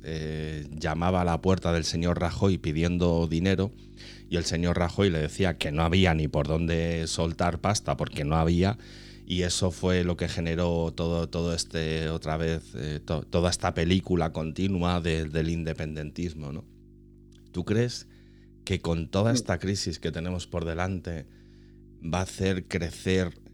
llamaba a la puerta del señor Rajoy pidiendo dinero y el señor Rajoy le decía que no había ni por dónde soltar pasta porque no había. Y eso fue lo que generó todo, todo este, otra vez, eh, to, toda esta película continua de, del independentismo. ¿no? ¿Tú crees que con toda esta crisis que tenemos por delante va a hacer crecer